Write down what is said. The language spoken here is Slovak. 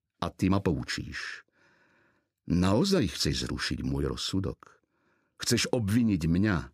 a ty ma poučíš. Naozaj chceš zrušiť môj rozsudok? Chceš obviniť mňa,